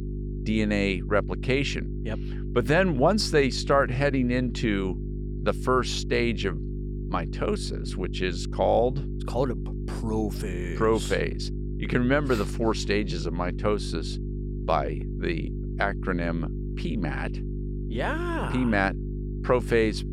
DNA replication. Yep. But then once they start heading into the first stage of mitosis, which is called Called a prophase. Prophase. You can remember the four stages of mitosis by the acronym PMAT. Yeah. PMAT. Prophase,